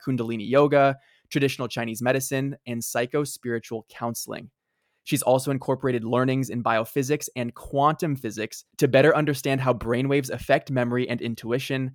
Kundalini Yoga, traditional Chinese medicine, and psycho spiritual counseling. She's also incorporated learnings in biophysics and quantum physics to better understand how brainwaves affect memory and intuition,